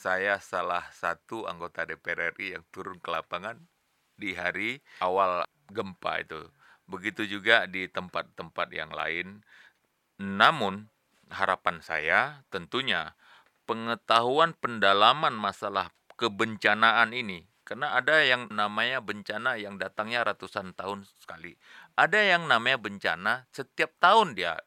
salah satu anggota DPR RI yang turun ke lapangan di hari awal gempa itu. Begitu juga di tempat-tempat yang lain. Namun harapan saya tentunya pengetahuan pendalaman masalah kebencanaan ini karena ada yang namanya bencana yang datangnya ratusan tahun sekali ada yang namanya bencana. Setiap tahun, dia